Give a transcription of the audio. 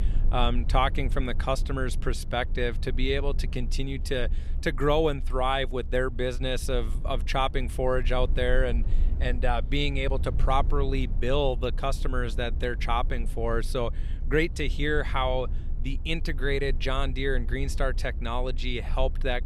Um, talking from the customer's perspective to be able to continue to to grow and thrive with their business of of chopping forage out there and and uh, being able to properly bill the customers that they're chopping for. So great to hear how the integrated John Deere and Green Star technology helped that